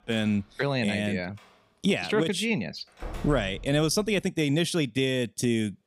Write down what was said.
Brilliant and idea. Yeah. A stroke of genius. Right. And it was something I think they initially did to